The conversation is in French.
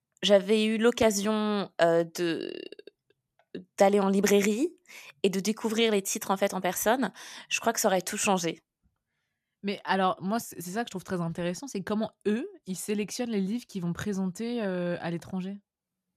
j'avais eu l'occasion euh, de, d'aller en librairie et de découvrir les titres, en fait, en personne, je crois que ça aurait tout changé. Mais alors, moi, c'est ça que je trouve très intéressant, c'est comment eux, ils sélectionnent les livres qu'ils vont présenter euh, à l'étranger.